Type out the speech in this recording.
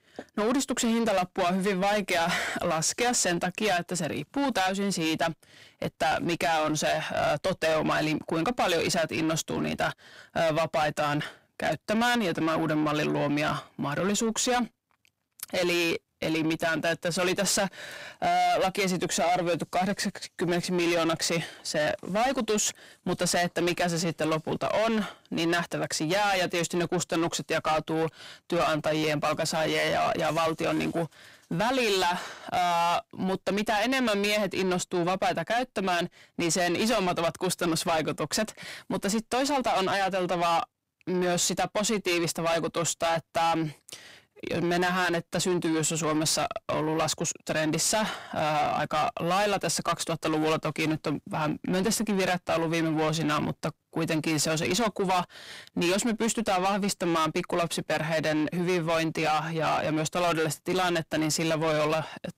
No uudistuksen hintalappua on hyvin vaikea laskea sen takia, että se riippuu täysin siitä, että mikä on se toteuma, eli kuinka paljon isät innostuu niitä vapaitaan Käyttämään ja tämän uuden mallin luomia mahdollisuuksia. Eli, eli mitään että Se oli tässä ä, lakiesityksessä arvioitu 80 miljoonaksi se vaikutus, mutta se, että mikä se sitten lopulta on, niin nähtäväksi jää. Ja tietysti ne kustannukset jakautuu työantajien palkasaajien ja, ja valtion niin kuin välillä. Ä, mutta mitä enemmän miehet innostuu vapaita käyttämään, niin sen isommat ovat kustannusvaikutukset. Mutta sit toisaalta on ajateltava myös sitä positiivista vaikutusta, että jos me nähdään, että syntyvyys on Suomessa ollut laskustrendissä ää, aika lailla tässä 2000-luvulla, toki nyt on vähän myönteistäkin virrettä ollut viime vuosina, mutta kuitenkin se on se iso kuva, niin jos me pystytään vahvistamaan pikkulapsiperheiden hyvinvointia ja, ja myös taloudellista tilannetta, niin sillä voi olla